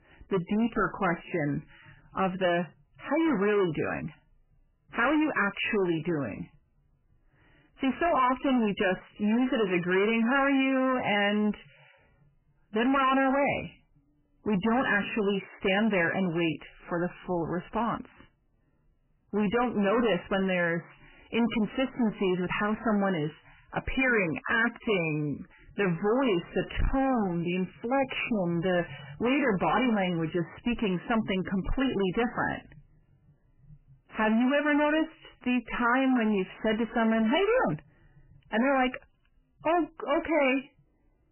The deeper question of the, how are you really doing? How are you actually doing? See, so often we just use it as a greeting, how are you? And then we're on our way. We don't actually stand there and wait for the full response. We don't notice when there's inconsistencies with how someone is appearing, acting. Their voice, the tone, the inflection, the way their body language is speaking something completely different. Have you ever noticed the time when you've said to someone, how you doing? And they're like, Oh, okay.